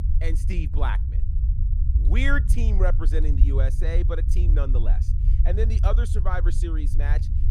and Steve Blackman. Weird team representing the USA, but a team nonetheless. And then the other Survivor Series match